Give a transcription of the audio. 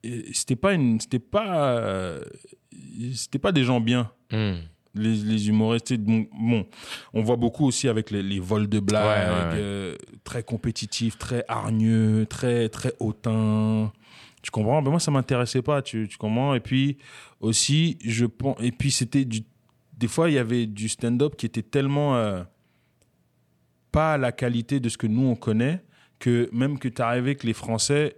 c'était pas une. C'était pas. Euh, c'était pas des gens bien. Mmh. Les, les humoristes bon, On voit beaucoup aussi avec les, les vols de blagues, ouais, ouais, ouais. Euh, très compétitifs, très hargneux, très très hautain. Tu comprends? Mais moi, ça ne m'intéressait pas. Tu, tu comprends Et puis, aussi, je pense. Et puis, c'était du... Des fois, il y avait du stand-up qui était tellement. Euh... Pas à la qualité de ce que nous, on connaît. Que même que tu arrivais, que les Français